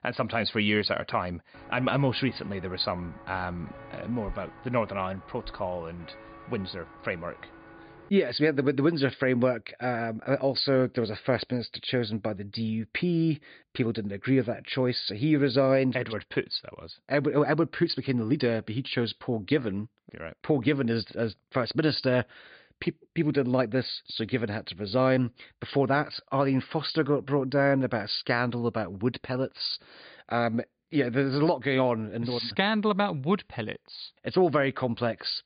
and sometimes for years at a time. And, and most recently, there were some um, uh, more about the Northern Ireland Protocol and Windsor Framework. Yes, yeah, so we had the, the Windsor Framework. Um, also, there was a First Minister chosen by the DUP. People didn't agree with that choice, so he resigned. Edward Poots, that was. Edward, Edward Poots became the leader, but he chose Paul Given. You're right. Paul Given as is, is First Minister. Pe- people didn't like this, so Given had to resign. Before that, Arlene Foster got brought down about a scandal about wood pellets. Um Yeah, there's a lot going on in Nord- scandal about wood pellets? It's all very complex.